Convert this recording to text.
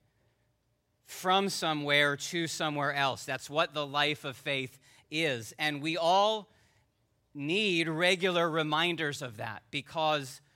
from somewhere to somewhere else. That's what the life of faith is. And we all need regular reminders of that because,